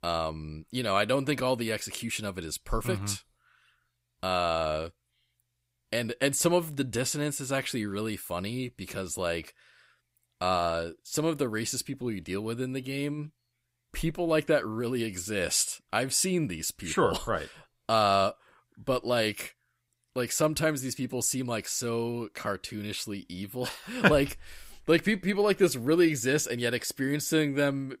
you know i don't think all the execution of it is perfect mm-hmm. uh and and some of the dissonance is actually really funny because like uh some of the racist people you deal with in the game people like that really exist i've seen these people Sure, right uh but like like sometimes these people seem like so cartoonishly evil like like pe- people like this really exist and yet experiencing them